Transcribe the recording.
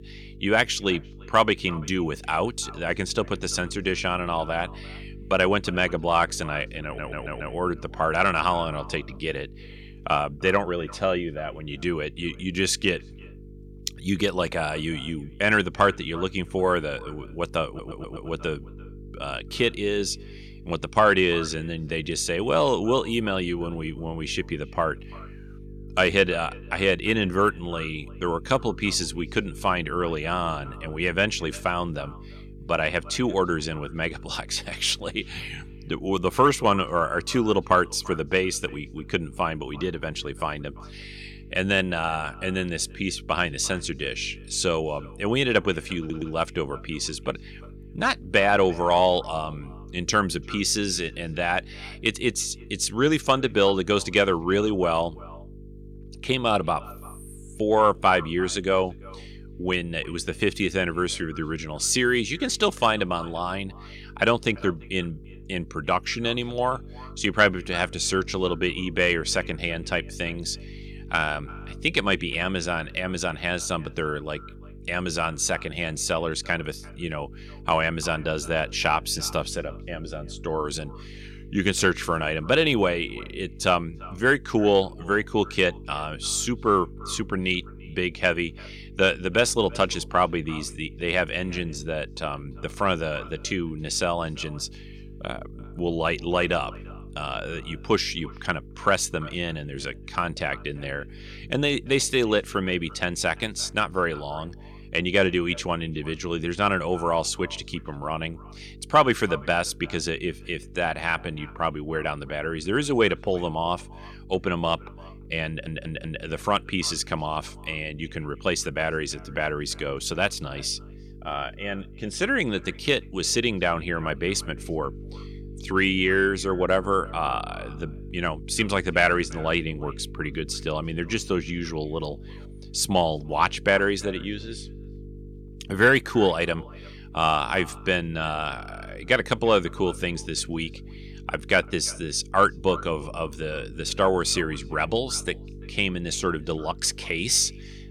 you actually probably can do without i can still put the sensor dish on and all that but i went to mega Bloks and i, and I ordered the part i don't know how long it'll take to get it uh, they don't really tell you that when you do it you, you just get you get like a, you you enter the part that you're looking for the what the what the uh, kit is and what the part is and then they just say well we'll email you when we when we ship you the part I had uh, I had inadvertently. There were a couple of pieces we couldn't find early on, and we eventually found them. But I have two orders in with Mega Actually, the, well, the first one are, are two little parts for the base that we, we couldn't find, but we did eventually find them. And then uh, and then this piece behind the sensor dish. So um, and we ended up with a few leftover pieces, but not bad overall um, in terms of pieces and, and that. It's it's it's really fun to build. It goes together really well. Came out about four or five years ago, when it was the 50th anniversary of the original series. You can still find them online. I don't think they're in in production anymore, so you probably have to, have to search a little bit eBay or secondhand type things. Um, I think it might be Amazon. Amazon has some, but they're like Amazon secondhand sellers, kind of a you know how Amazon does that, shops and stuff set up Amazon stores and. You can search for an item, but anyway, it's um, very cool, very cool kit, uh, super super neat, big, heavy. the The best little touch is probably these. The, they have engines that um, the front of the the two nacelle engines uh, will light light up. That uh, you push, you kind of press them in, and there's a contact in there, and they, they stay lit for maybe 10 seconds, not very long and you got to do each one individually there's not an overall switch to keep them running it's probably for the best because if, if that happened you'd probably wear down the batteries there is a way to pull them off open them up and the front pieces come off and you can replace the batteries if the batteries go so that's nice uh, and considering that the kit was sitting down here in my basement for three years or whatever uh, the you know seems like the batteries and the lighting works pretty good still i mean they're just those usual little small watch batteries that it uses a very cool item. Uh, I've been uh, I got a couple other cool things this week. I've got this this art book of of the the Star Wars series Rebels that came in this sort of deluxe case